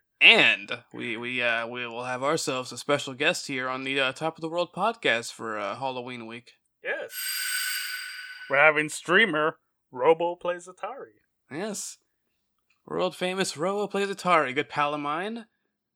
And we, we uh we will have ourselves a special guest here on the uh, top of the world podcast for uh, Halloween week. Yes, we're having streamer Robo plays Atari. Yes, world famous Robo plays Atari, good pal of mine,